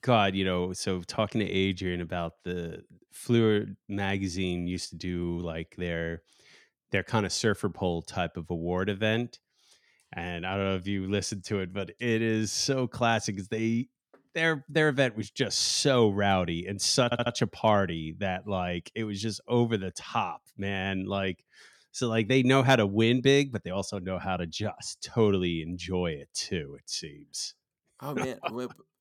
God, you know, so talking to Adrian about the Fluid Magazine used to do like their, their kind of surfer pole type of award event. And I don't know if you listened to it, but it is so classic they, their their event was just so rowdy and such a party that like it was just over the top man like so like they know how to win big but they also know how to just totally enjoy it too it seems oh man well,